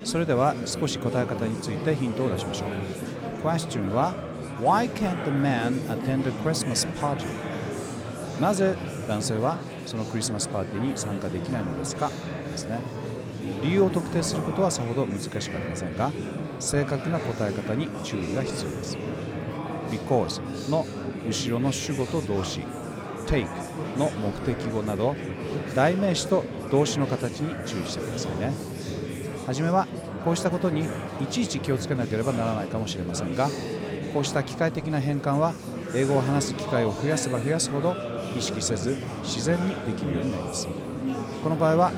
それでは、少し答え方についてヒントを出しましょう。Question は、Why can't the man attend Christmas party? なぜ男性はそのクリスマスパーティーに参加できないのですかですね。理由を特定することはさほど難しくありませんが、正確な答え方に注意が必要です。because のの後ろの主語と動詞、「Take」の目的語など代名詞と動詞の形に注意してくださいね。はじめはこうしたことにいちいち気をつけなければならないかもしれませんがこうした機械的な変換は英語を話す機会を増やせば増やすほど意識せず自然にできるようになります。この場合